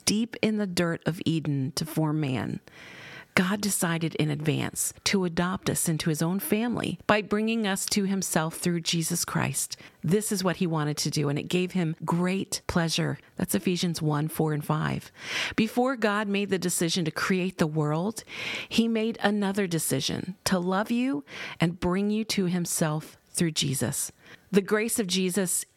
deep in the dirt of Eden to form man. God decided in advance to adopt us into his own family by bringing us to himself through Jesus Christ. This is what he wanted to do, and it gave him great pleasure. That's Ephesians 1 4 and 5. Before God made the decision to create the world, he made another decision to love you and bring you to himself through Jesus. The grace of Jesus